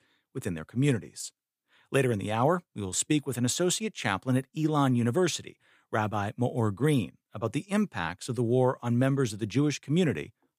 within their communities later in the hour we will speak with an associate chaplain at elon university rabbi moor green about the impacts of the war on members of the jewish community